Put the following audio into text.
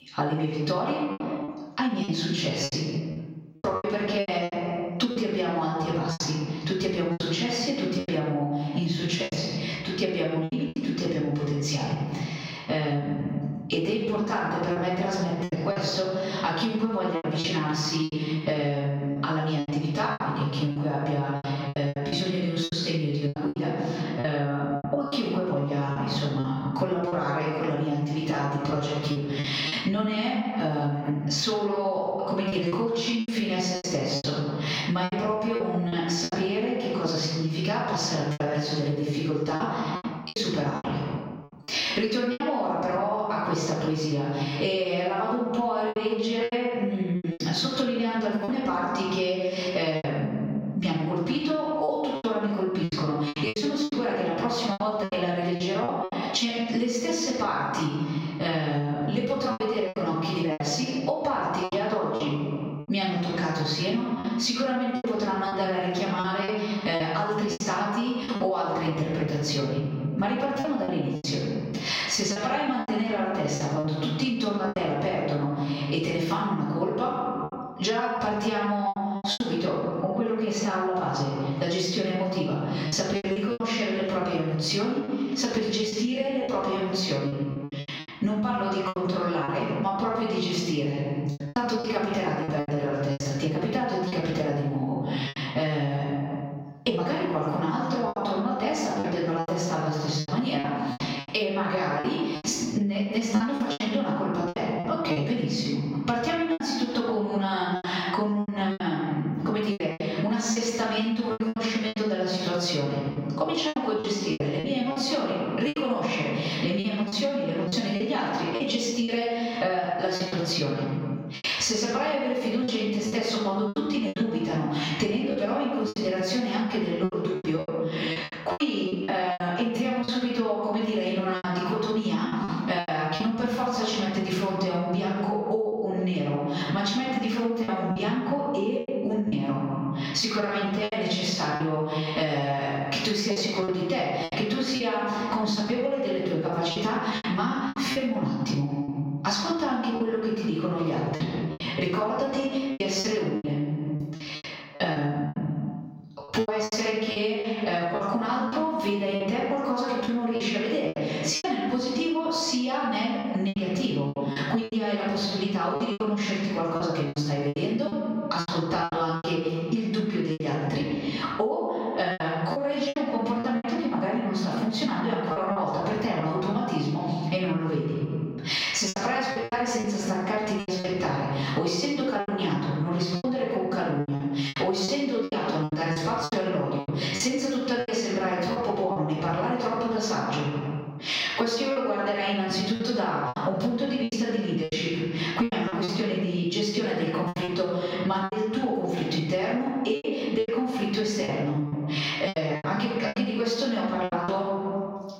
alle mie vittorie, ai miei insuccessi, proprio perché tutti abbiamo alti e bassi, tutti abbiamo successi e tutti abbiamo insuccessi, tutti abbiamo limiti, tutti abbiamo potenziali. Um, ed è importante per me trasmettere questo a chiunque voglia avvicinarsi ehm, alla mia attività. Quindi, a chiunque abbia eh, bisogno di un sostegno e di una guida, ehm, o a chiunque voglia, insomma, collaborare con la mia attività di Project You. Non è ehm, solo, come dire, coaching fine a se stesso, ma è proprio un sapere che cosa significa passare attraverso delle difficoltà e superarle. Ritorniamo ora però a questa poesia e la vado un po' a rileggere mh, sottolineando alcune parti che eh, mi hanno colpito o tuttora mi colpiscono e sono sicura che la prossima volta che la rileggerò c- le stesse parti eh, le potrò vedere con occhi diversi o parti che ad oggi mi hanno toccato sieno sì sicuramente potranno andare a richiamare eh, altri stati o altre interpretazioni. Ma ripartiamo dall'inizio. Se saprai mantenere la testa quando tutti intorno a te la perdono e te ne fanno una colpa, già partiamo subito con quello che sta alla base, la gestione emotiva, saper riconoscere le proprie emozioni, saper gestire le proprie emozioni. Non parlo di controllare, ma proprio di gestire. Tanto ti capiterà di perdere la testa, ti è capitato e ti capiterà di nuovo. Eh, e magari qualcun altro attorno a te sta perdendo la testa alla stessa maniera. E magari ne, ne stanno facendo una colpa a te. Ok, benissimo, partiamo innanzitutto con, una, con un come dire un assestamento, un riconoscimento della situazione. Cominciamo con gestire le mie emozioni, riconoscere le mie emozioni, le emozioni degli altri e gestire eh, la situazione. Se saprai avere fiducia in te stesso quando tutti ne dubitano, tenendo però in considerazione anche del loro dubbio, qui eh, entriamo subito, come dire, in una dicotomia eh, che non per forza ci mette di fronte a un bianco o un nero, ma ci mette di fronte a un bianco e un nero. Sicuramente è necessario eh, che tu sia sicuro di te, che tu sia consapevole delle tue capacità, ma fermo un attimo. Ascolta anche quello che ti dicono gli altri. Ricordati di essere umile. Eh, può essere che eh, qualcun altro veda in te qualcosa che tu non riesci a vedere, sia nel positivo sia nel negativo. Quindi hai la possibilità o di riconoscerti qualcosa che non stai vedendo, ascoltando anche il dubbio degli altri, o eh, correggere un comportamento che magari non sta funzionando e ancora una volta per te è un automatismo e non lo vedi. Se saprai aspettare senza staccarti di aspettare, o essendo calunniato, non rispondere con calunnia, o essendo odiato, non dare spazio all'odio, senza tuttavia sembrare troppo buono né parlare troppo da saggio. Questo io lo guarderei innanzitutto da un punto di vista di leadership. Qui è una questione di gestione del conflitto, ma del tuo conflitto interno e del conflitto esterno. Eh, anche, anche di questo ne ho parlato.